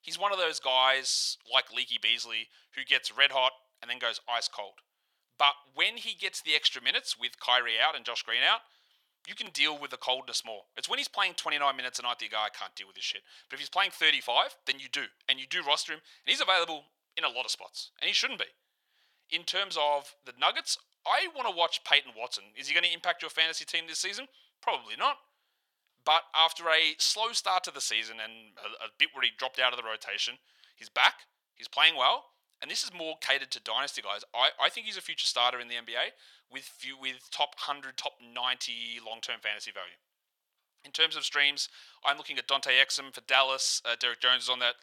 He's one of those guys, like Leaky Beasley, who gets red hot and then goes ice cold. But when he gets the extra minutes with Kyrie out and Josh Green out, you can deal with the coldness more it's when he's playing 29 minutes a night that you go, guy can't deal with this shit but if he's playing 35 then you do and you do roster him and he's available in a lot of spots and he shouldn't be in terms of the nuggets i want to watch peyton watson is he going to impact your fantasy team this season probably not but after a slow start to the season and a, a bit where he dropped out of the rotation he's back he's playing well and this is more catered to dynasty guys. I, I think he's a future starter in the NBA with few, with top 100, top 90 long-term fantasy value. In terms of streams, I'm looking at Dante Exum for Dallas. Uh, Derek Jones is on that